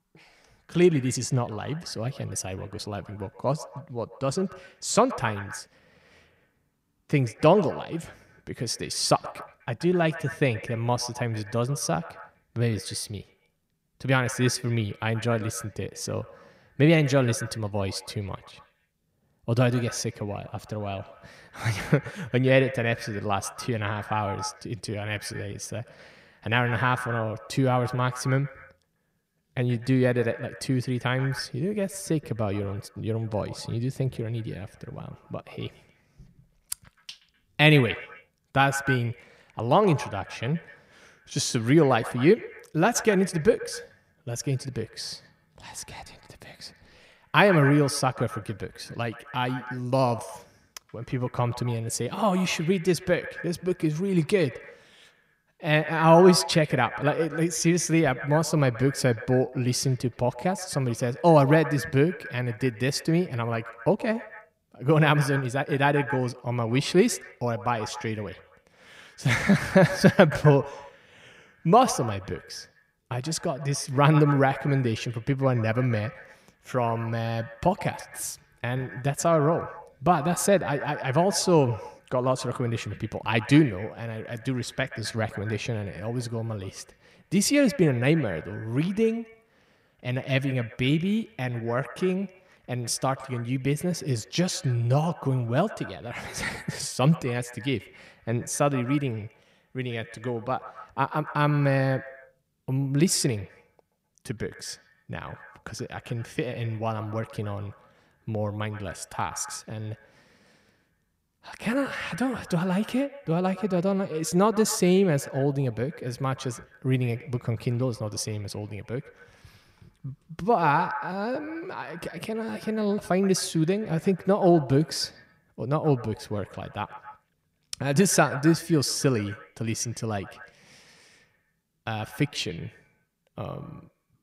clearly this is not live so i can decide what goes live and what, costs, what doesn't sometimes things don't go live because they suck i do like to think that most of the times it doesn't suck but maybe it's just me. To be honest, this is for me, I enjoy listening to it. So maybe I enjoy listening to my voice too much. Although I do get sick a while after a while. when you edit an episode that lasts two and a half hours into an episode, it's uh, an hour and a half or hour, two hours maximum, and you do edit it like two, three times. You do get sick about your own your own voice, and you do think you're an idiot after a while. But hey. Anyway, that's been a long introduction. Just a real life for you. Let's get into the books. Let's get into the books. Let's get into the books. I am a real sucker for good books. Like, I love when people come to me and they say, Oh, you should read this book. This book is really good. And I always check it out. Like, it, like seriously, I, most of my books I bought, listen to podcasts. Somebody says, Oh, I read this book and it did this to me. And I'm like, Okay. I go on Amazon. It either goes on my wish list or I buy it straight away. So, so I bought. Most of my books, I just got this random recommendation for people I never met from uh, podcasts, and that's our role. But that said, I, I, I've also got lots of recommendations for people I do know and I, I do respect this recommendation and it always go on my list. This year has been a nightmare though. Reading and having a baby and working and starting a new business is just not going well together. Something else to give and suddenly reading reading had to go. But I, I'm uh, I'm listening to books now because it, I can fit it in while I'm working on more mindless tasks, and I cannot, I don't. Do I like it? Do I like it? Do I don't know. Like it? It's not the same as holding a book as much as reading a book on Kindle. is not the same as holding a book, but um, I can I can find this soothing. I think not all books or well, not all books work like that. I just sound, this feels silly to listen to like. A fiction um,